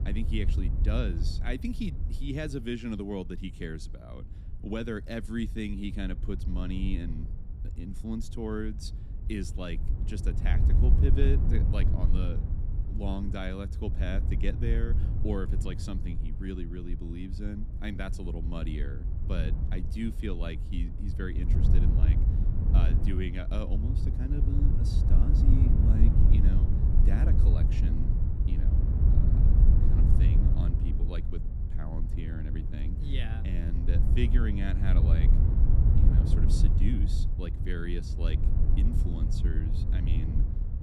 I think he actually does. I think he he has a vision of the world that he cares about. Whether everything he kind of puts money and influence towards is like just a tactical pivot to, like on the long dialectical path to get there or if it's like something he really really believes in. I mean that's a little muddier, but I do feel like he he's very interested in like uh doing a, a, almost a kind of a, a stasi like, you know, data collection, you know, uh kind of thing on people like with Palantir and everything. Yeah. And figuring out how to like, you know, sort of seduce like various like influencers. I mean,